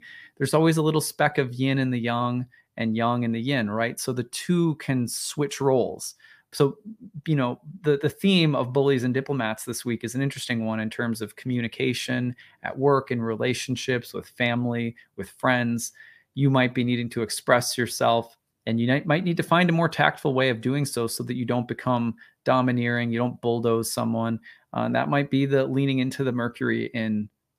there's always a little speck of yin and the yang and Yang and the Yin, right? So the two can switch roles. So you know the the theme of bullies and diplomats this week is an interesting one in terms of communication at work and relationships with family, with friends. You might be needing to express yourself, and you might, might need to find a more tactful way of doing so, so that you don't become domineering, you don't bulldoze someone. Uh, and that might be the leaning into the Mercury in